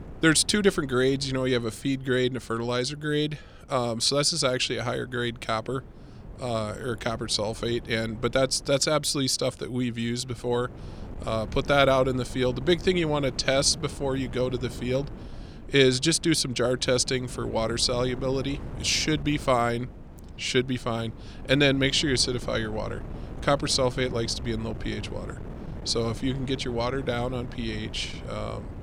there's two different grades. You know, you have a feed grade and a fertilizer grade. Um, so this is actually a higher grade copper uh, or copper sulfate. And but that's that's absolutely stuff that we've used before. Uh, put that out in the field. The big thing you want to test before you go to the field is just do some jar testing for water solubility. It should be fine. Should be fine. And then make sure you acidify your water. Copper sulfate likes to be in low pH water. So if you can get your water down on pH, um,